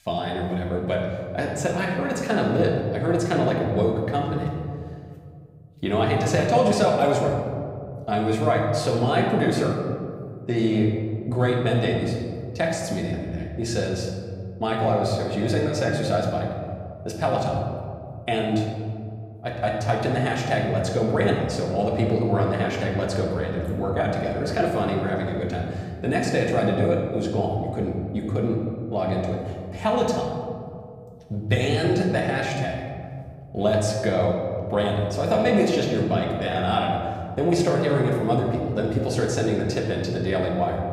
fine or whatever, but I said I heard it's kind of lib. I heard it's kind of like a woke company. You know, I hate to say I told you so. I was right i was right so my producer the great ben davies texts me the other day he says michael i was, I was using this exercise bike this peloton and I, I typed in the hashtag let's go brandon so all the people who were on the hashtag let's go brandon could work out together it was kind of funny we we're having a good time the next day i tried to do it it was gone you couldn't you couldn't log into it peloton banned the hashtag let's go brandon so i thought maybe it's just your bike ban i don't know then we start hearing it from other people. Then people start sending the tip into the Daily Wire.